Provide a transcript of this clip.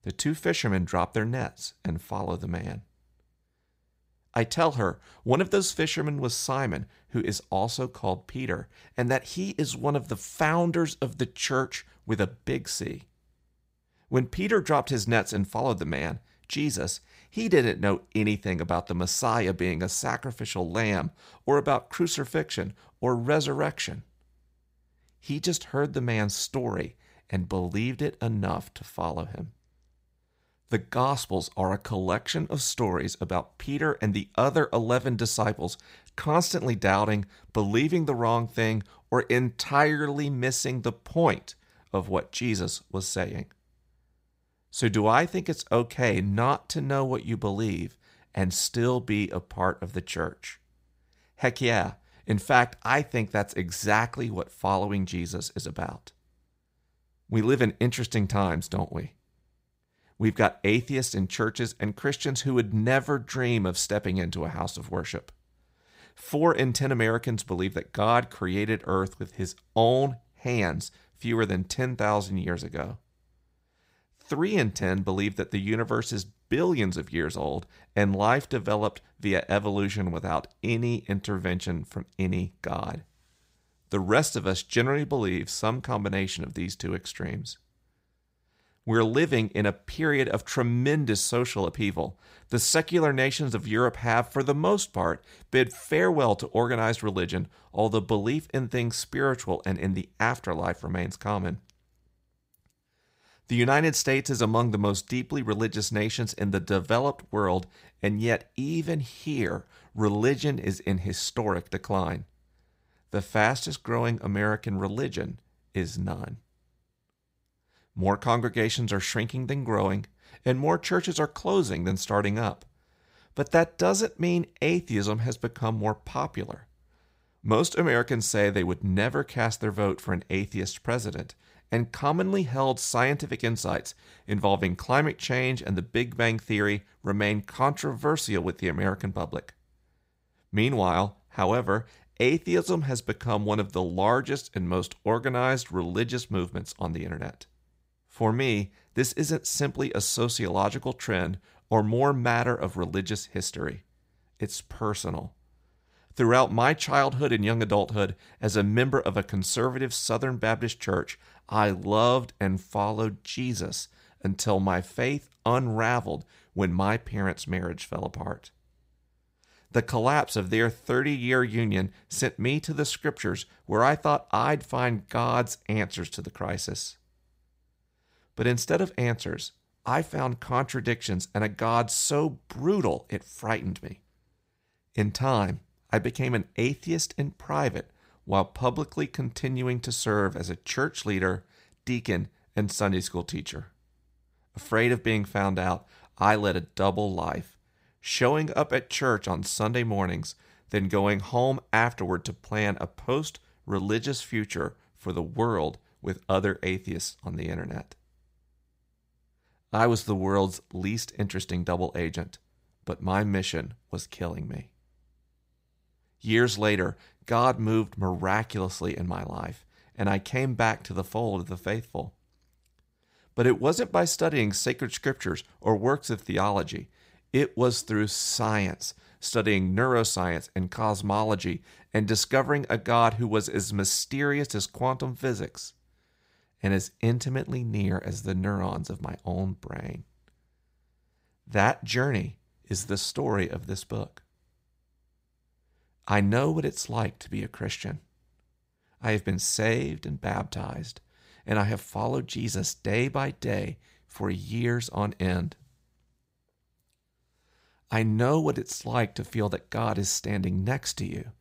The two fishermen drop their nets and follow the man. I tell her one of those fishermen was Simon, who is also called Peter, and that he is one of the founders of the church with a big sea. When Peter dropped his nets and followed the man, Jesus, he didn't know anything about the Messiah being a sacrificial lamb or about crucifixion or resurrection. He just heard the man's story and believed it enough to follow him. The Gospels are a collection of stories about Peter and the other eleven disciples constantly doubting, believing the wrong thing, or entirely missing the point of what Jesus was saying. So, do I think it's okay not to know what you believe and still be a part of the church? Heck yeah. In fact, I think that's exactly what following Jesus is about. We live in interesting times, don't we? We've got atheists in churches and Christians who would never dream of stepping into a house of worship. Four in ten Americans believe that God created earth with his own hands fewer than 10,000 years ago. Three in ten believe that the universe is billions of years old and life developed via evolution without any intervention from any god. The rest of us generally believe some combination of these two extremes. We're living in a period of tremendous social upheaval. The secular nations of Europe have, for the most part, bid farewell to organized religion, although belief in things spiritual and in the afterlife remains common. The United States is among the most deeply religious nations in the developed world, and yet, even here, religion is in historic decline. The fastest growing American religion is none. More congregations are shrinking than growing, and more churches are closing than starting up. But that doesn't mean atheism has become more popular. Most Americans say they would never cast their vote for an atheist president. And commonly held scientific insights involving climate change and the Big Bang Theory remain controversial with the American public. Meanwhile, however, atheism has become one of the largest and most organized religious movements on the internet. For me, this isn't simply a sociological trend or more matter of religious history, it's personal. Throughout my childhood and young adulthood, as a member of a conservative Southern Baptist church, I loved and followed Jesus until my faith unraveled when my parents' marriage fell apart. The collapse of their 30 year union sent me to the scriptures where I thought I'd find God's answers to the crisis. But instead of answers, I found contradictions and a God so brutal it frightened me. In time, I became an atheist in private while publicly continuing to serve as a church leader, deacon, and Sunday school teacher. Afraid of being found out, I led a double life showing up at church on Sunday mornings, then going home afterward to plan a post religious future for the world with other atheists on the internet. I was the world's least interesting double agent, but my mission was killing me. Years later, God moved miraculously in my life, and I came back to the fold of the faithful. But it wasn't by studying sacred scriptures or works of theology. It was through science, studying neuroscience and cosmology, and discovering a God who was as mysterious as quantum physics and as intimately near as the neurons of my own brain. That journey is the story of this book. I know what it's like to be a Christian. I have been saved and baptized, and I have followed Jesus day by day for years on end. I know what it's like to feel that God is standing next to you,